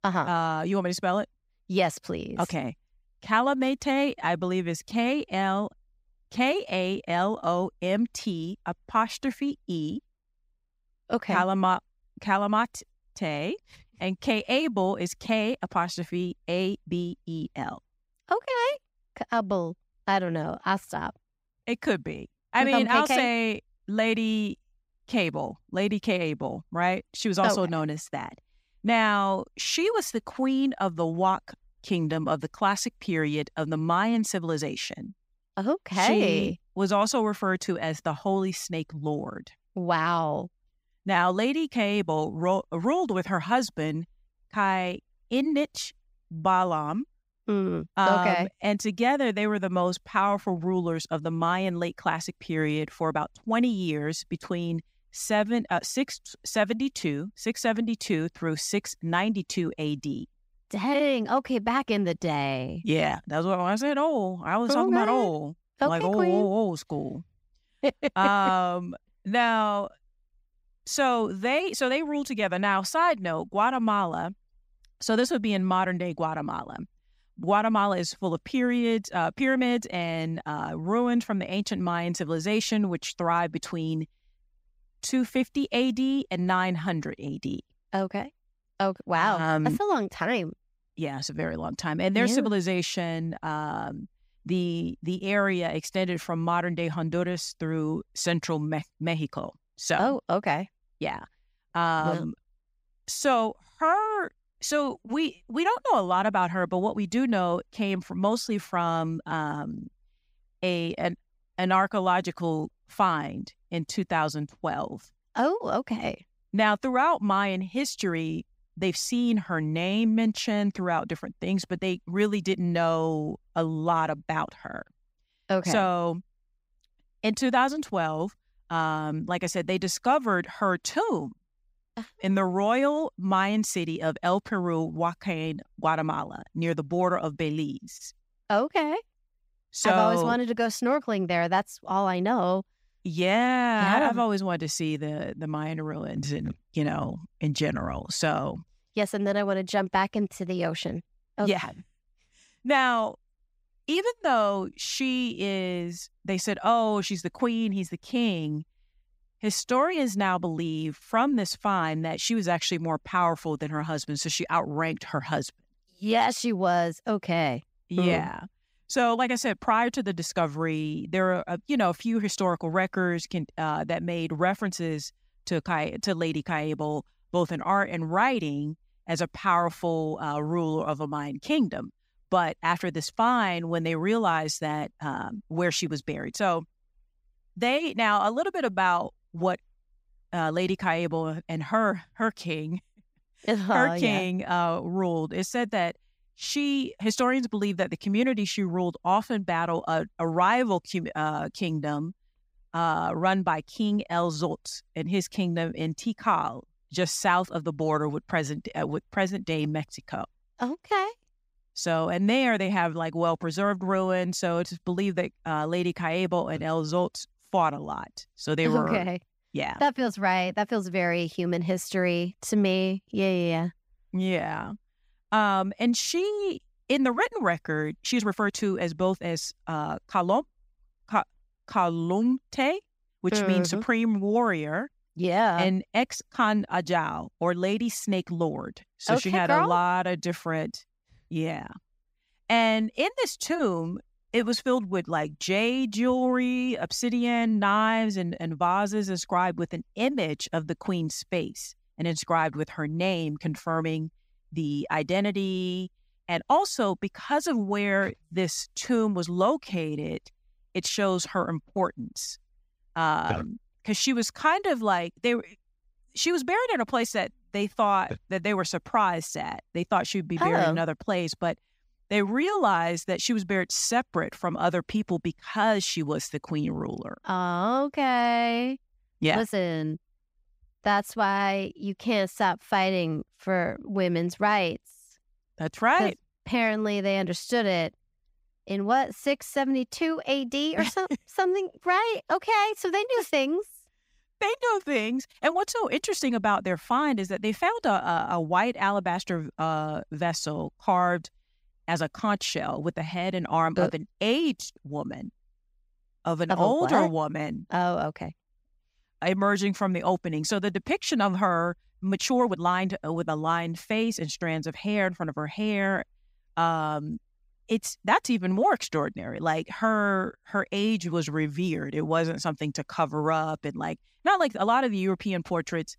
Uh, you want me to spell it? Yes, please. Okay. Calamate, I believe, is K L. K A L O M T apostrophe E. Okay. Calamate. Kalama- and K able is K apostrophe A B E L. Okay. K-Able. I don't know. I'll stop. It could be. I With mean, um, I'll say Lady Cable. Lady K Abel, right? She was also okay. known as that. Now, she was the queen of the Wok kingdom of the classic period of the Mayan civilization okay she was also referred to as the holy snake lord wow now lady cable ro- ruled with her husband kai inich balam mm. okay. um, and together they were the most powerful rulers of the mayan late classic period for about 20 years between seven, uh, 672 672 through 692 ad Dang! Okay, back in the day. Yeah, that's what I said. Oh, I was oh, talking right. about old, okay, like old, old, old school. um, now, so they, so they rule together. Now, side note, Guatemala. So this would be in modern day Guatemala. Guatemala is full of periods, uh pyramids and uh, ruins from the ancient Mayan civilization, which thrived between two fifty A.D. and nine hundred A.D. Okay. Oh wow, um, that's a long time. Yes, yeah, a very long time, and their yeah. civilization, um, the the area extended from modern day Honduras through central me- Mexico. So, oh, okay, yeah. Um, well. So her, so we we don't know a lot about her, but what we do know came from, mostly from um, a an, an archaeological find in 2012. Oh, okay. Now, throughout Mayan history they've seen her name mentioned throughout different things, but they really didn't know a lot about her. Okay. So in 2012, um, like I said, they discovered her tomb in the royal Mayan city of El Peru, Joaquin, Guatemala, near the border of Belize. Okay. So I've always wanted to go snorkeling there. That's all I know. Yeah, yeah i've always wanted to see the the mayan ruins and you know in general so yes and then i want to jump back into the ocean okay. yeah now even though she is they said oh she's the queen he's the king historians now believe from this find that she was actually more powerful than her husband so she outranked her husband yes yeah, she was okay yeah Ooh. So, like I said, prior to the discovery, there are uh, you know a few historical records can, uh, that made references to Kay- to Lady Kaibel both in art and writing as a powerful uh, ruler of a Mayan kingdom. But after this find, when they realized that um, where she was buried, so they now a little bit about what uh, Lady Kaibel and her her king oh, her yeah. king uh, ruled. It said that she historians believe that the community she ruled often battle a, a rival cum, uh, kingdom uh, run by king elzolt and his kingdom in tikal just south of the border with, present, uh, with present-day with present mexico okay so and there they have like well-preserved ruins so it's believed that uh, lady caebo and elzolt fought a lot so they were okay yeah that feels right that feels very human history to me yeah yeah yeah, yeah. Um, and she, in the written record, she is referred to as both as uh, kalom, ka, Kalumte, which uh-huh. means supreme warrior. Yeah. And ex Khan ajao or Lady Snake Lord. So okay, she had girl. a lot of different. Yeah. And in this tomb, it was filled with like jade jewelry, obsidian, knives, and, and vases inscribed with an image of the Queen's face and inscribed with her name, confirming. The identity, and also because of where this tomb was located, it shows her importance. Because um, she was kind of like they, were, she was buried in a place that they thought that they were surprised at. They thought she'd be buried oh. in another place, but they realized that she was buried separate from other people because she was the queen ruler. Oh, okay, yeah, listen. That's why you can't stop fighting for women's rights. That's right. Apparently, they understood it in what, 672 AD or so- something, right? Okay, so they knew things. they knew things. And what's so interesting about their find is that they found a, a, a white alabaster uh, vessel carved as a conch shell with the head and arm oh. of an aged woman, of an of older what? woman. Oh, okay emerging from the opening so the depiction of her mature with lined with a lined face and strands of hair in front of her hair um it's that's even more extraordinary like her her age was revered it wasn't something to cover up and like not like a lot of the european portraits